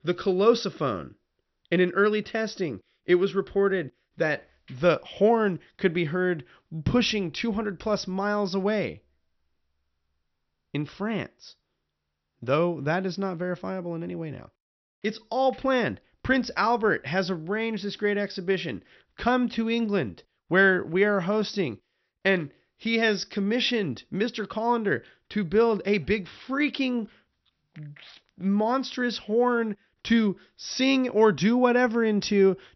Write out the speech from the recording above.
the Colossophone. And in early testing, it was reported that the horn could be heard pushing 200 plus miles away in france though that is not verifiable in any way now it's all planned prince albert has arranged this great exhibition come to england where we are hosting and he has commissioned mr colander to build a big freaking monstrous horn to sing or do whatever, into